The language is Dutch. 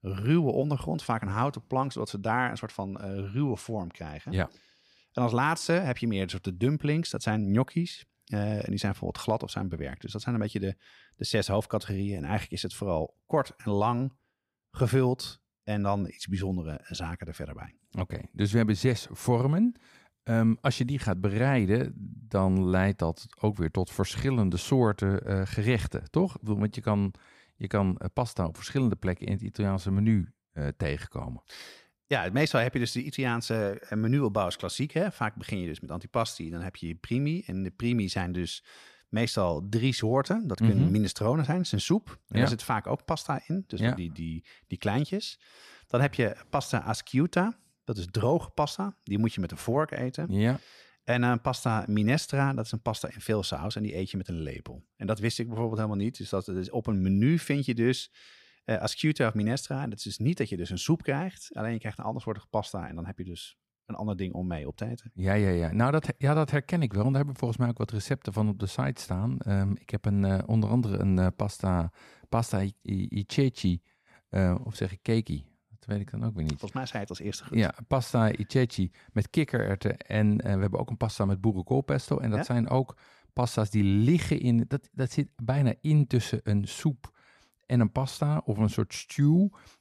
ruwe ondergrond, vaak een houten plank, zodat ze daar een soort van uh, ruwe vorm krijgen. Ja. En als laatste heb je meer de, soort de dumplings, dat zijn gnocchis. Uh, en die zijn bijvoorbeeld glad of zijn bewerkt. Dus dat zijn een beetje de, de zes hoofdcategorieën. En eigenlijk is het vooral kort en lang gevuld. En dan iets bijzondere zaken er verder bij. Oké, okay, dus we hebben zes vormen. Um, als je die gaat bereiden, dan leidt dat ook weer tot verschillende soorten uh, gerechten, toch? Want je kan je kan pasta op verschillende plekken in het Italiaanse menu uh, tegenkomen. Ja, meestal heb je dus de Italiaanse menu is klassiek. Hè? Vaak begin je dus met antipasti, dan heb je, je primi. En de primi zijn dus meestal drie soorten. Dat mm-hmm. kunnen minestronen zijn, dat is een soep. En ja. Daar zit vaak ook pasta in, dus ja. die, die, die kleintjes. Dan heb je pasta asciuta, dat is droge pasta. Die moet je met een vork eten. Ja. En uh, pasta minestra, dat is een pasta in veel saus en die eet je met een lepel. En dat wist ik bijvoorbeeld helemaal niet. Dus, dat, dus op een menu vind je dus... Uh, Ascuta of minestra. dat is dus niet dat je dus een soep krijgt. Alleen je krijgt een ander soort pasta. En dan heb je dus een ander ding om mee op te eten. Ja, ja, ja. Nou, dat, ja, dat herken ik wel. Want daar hebben volgens mij ook wat recepten van op de site staan. Um, ik heb een, uh, onder andere een uh, pasta. Pasta i- i- ichechi. Uh, of zeg ik keki. Dat weet ik dan ook weer niet. Volgens mij zei het als eerste goed. Ja, pasta ichechi met kikkererwten. En um, we hebben ook een pasta met boerenkoolpesto. En dat ja? zijn ook pastas die liggen in. Dat, dat zit bijna intussen een soep. En een pasta of een soort stew,